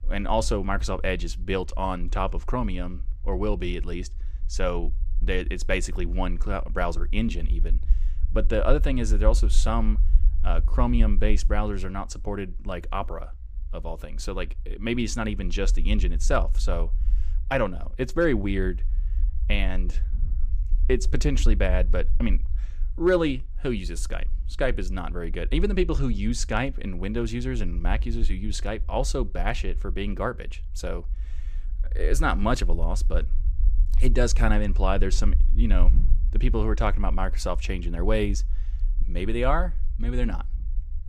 and also microsoft edge is built on top of chromium or will be at least so it's basically one browser engine even but the other thing is that there are also some uh, chromium-based browsers are not supported like opera of all things. So, like, maybe it's not even just the engine itself. So, I don't know. It's very weird and it's potentially bad. But, I mean, really, who uses Skype? Skype is not very good. Even the people who use Skype and Windows users and Mac users who use Skype also bash it for being garbage. So, it's not much of a loss, but it does kind of imply there's some, you know, the people who are talking about Microsoft changing their ways. Maybe they are, maybe they're not.